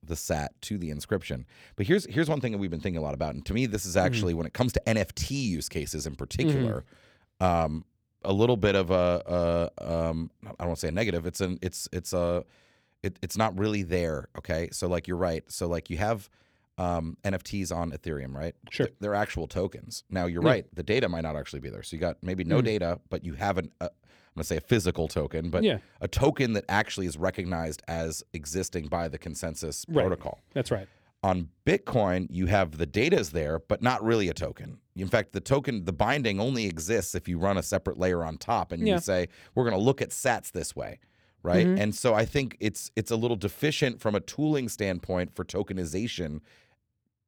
the Sat to the inscription. But here's here's one thing that we've been thinking a lot about, and to me, this is actually mm-hmm. when it comes to NFT use cases in particular, mm-hmm. um, a little bit of a, a um, I don't wanna say a negative. It's an, it's it's a it, it's not really there. OK, so like you're right. So like you have um, NFTs on Ethereum, right? Sure. They're, they're actual tokens. Now, you're right. right. The data might not actually be there. So you got maybe no mm. data, but you haven't I'm going to say a physical token, but yeah. a token that actually is recognized as existing by the consensus right. protocol. That's right. On Bitcoin, you have the data is there, but not really a token. In fact, the token, the binding only exists if you run a separate layer on top and yeah. you say, we're going to look at Sats this way. Right, mm-hmm. and so I think it's it's a little deficient from a tooling standpoint for tokenization,